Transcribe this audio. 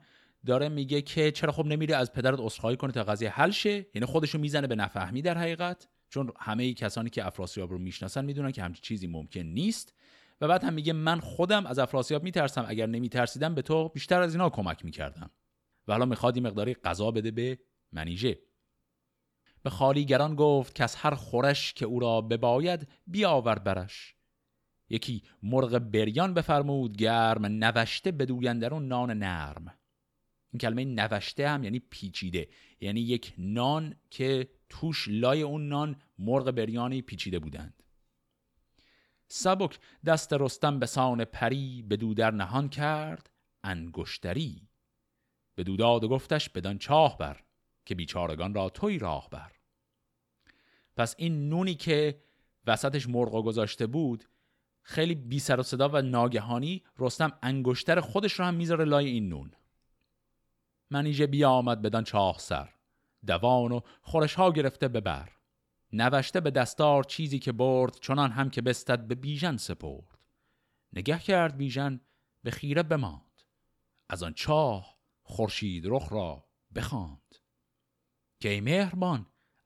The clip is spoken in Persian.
داره میگه که چرا خب نمیره از پدرت اسخای کنه تا قضیه حل شه یعنی خودش میزنه به نفهمی در حقیقت چون همه کسانی که افراسیاب رو میشناسن میدونن که همچین چیزی ممکن نیست و بعد هم میگه من خودم از افراسیاب میترسم اگر نمیترسیدم به تو بیشتر از اینا کمک میکردم و حالا میخواد مقداری قضا بده به منیژه به خالیگران گفت که از هر خورش که او را بباید بیاورد برش یکی مرغ بریان بفرمود گرم نوشته بدویندر و نان نرم این کلمه نوشته هم یعنی پیچیده یعنی یک نان که توش لای اون نان مرغ بریانی پیچیده بودند سبک دست رستم به سان پری به دودر نهان کرد انگشتری به دوداد و گفتش بدان چاه بر که بیچارگان را توی راه بر پس این نونی که وسطش و گذاشته بود خیلی بی سر و صدا و ناگهانی رستم انگشتر خودش رو هم میذاره لای این نون منیجه بیا آمد بدن چاخ سر دوان و خورش ها گرفته ببر نوشته به دستار چیزی که برد چنان هم که بستد به بیژن سپرد نگه کرد بیژن به خیره بماند از آن چاه خورشید رخ را بخاند که مهربان